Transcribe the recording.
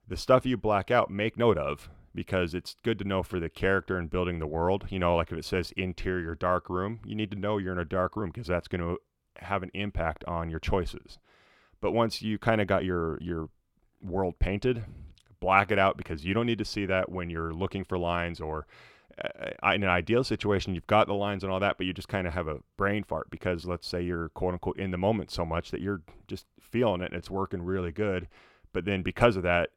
the stuff you black out, make note of because it's good to know for the character and building the world. You know, like if it says interior dark room, you need to know you're in a dark room because that's going to have an impact on your choices but once you kind of got your your world painted black it out because you don't need to see that when you're looking for lines or uh, in an ideal situation you've got the lines and all that but you just kind of have a brain fart because let's say you're quote unquote in the moment so much that you're just feeling it and it's working really good but then because of that